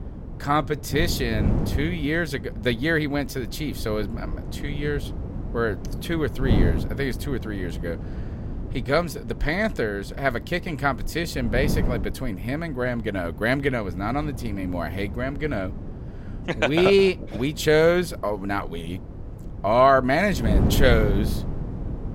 competition two years ago. The year he went to the Chiefs. So it was two years, or two or three years. I think it was two or three years ago. He comes the Panthers have a kicking competition basically between him and Graham Gano. Graham Gano is not on the team anymore. Hey, hate Graham Gano. we we chose oh not we our management chose